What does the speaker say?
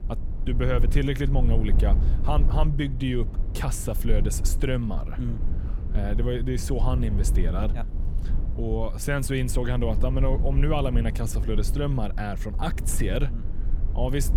att Du behöver tillräckligt många olika... Han, han byggde ju upp kassaflödesströmmar. Mm. Det, var, det är så han investerar. Ja. Och sen så insåg han då att om nu alla mina kassaflödesströmmar är från aktier mm. Ja Visst,